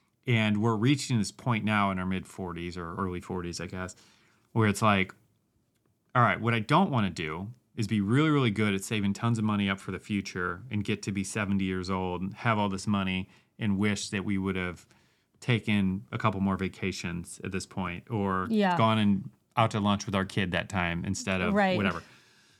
And we're reaching this point now in our mid 40s or early 40s I guess where it's like all right, what I don't want to do is be really really good at saving tons of money up for the future and get to be 70 years old and have all this money and wish that we would have taken a couple more vacations at this point or yeah. gone and out to lunch with our kid that time instead of right. whatever.